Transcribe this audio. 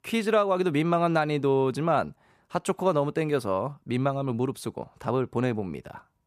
퀴즈라고 하기도 민망한 난이도지만 핫초코가 너무 땡겨서 민망함을 무릅쓰고 답을 보내봅니다.